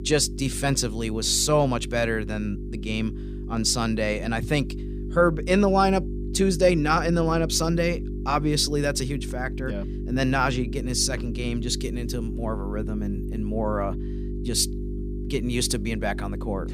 just defensively was so much better than the game on Sunday and I think herb in the lineup Tuesday not in the lineup Sunday obviously that's a huge factor yeah. and then Naji getting his second game just getting into more of a rhythm and and more uh, just getting used to being back on the court